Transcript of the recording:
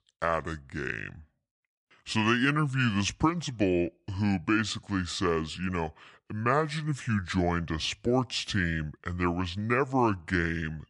at a game so they interview this principal who basically says, you know, imagine if you joined a sports team and there was never a game,